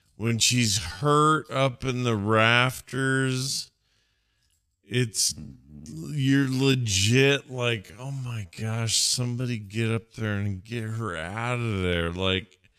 when she's hurt up in the rafters it's you're legit like oh my gosh somebody get up there and get her out of there like